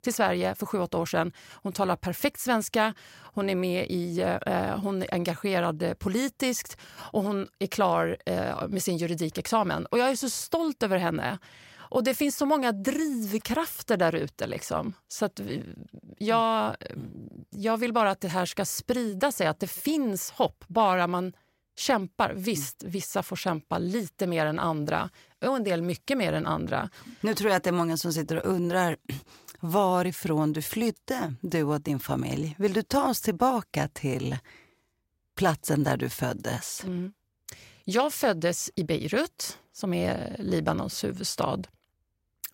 till Sverige. för sju, åtta år sedan. Hon talar perfekt svenska, hon är med i, eh, hon är engagerad politiskt och hon är klar eh, med sin juridikexamen. Och jag är så stolt över henne. Och det finns så många drivkrafter där ute. Liksom. Jag, jag vill bara att det här ska sprida sig, att det finns hopp. Bara man, kämpar, Visst, vissa får kämpa lite mer än andra, och en del mycket mer. än andra Nu tror jag att det är många som sitter och undrar varifrån du flyttade du och din familj. Vill du ta oss tillbaka till platsen där du föddes? Mm. Jag föddes i Beirut, som är Libanons huvudstad.